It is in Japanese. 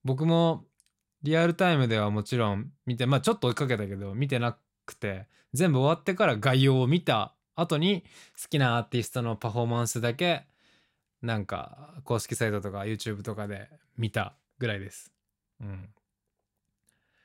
僕もリアルタイムではもちろん見てまあちょっと追いかけたけど見てなくて全部終わってから概要を見た後に好きなアーティストのパフォーマンスだけなんか公式サイトとか YouTube とかで見たぐらいですうん